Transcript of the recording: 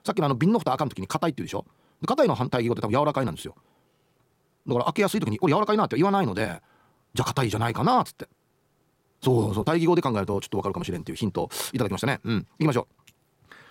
さっきの,あの瓶の蓋開かん時に硬いって言うでしょ硬いいのはん対義語って多分柔らかいなんですよだから開けやすい時に「これ柔らかいな」って言わないのでじゃあ硬いじゃないかなっつってそうそう,そう対義語で考えるとちょっと分かるかもしれんっていうヒントをいただきましたね、うん。いきましょう。